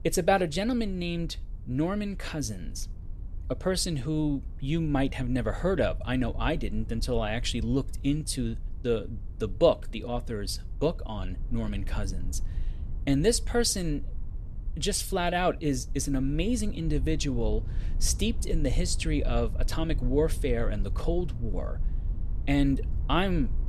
It's about a gentleman named Norman Cousins. A person who you might have never heard of. I know I didn't until I actually looked into the, the book, the author's book on Norman Cousins. And this person, just flat out, is, is an amazing individual steeped in the history of atomic warfare and the Cold War. And I'm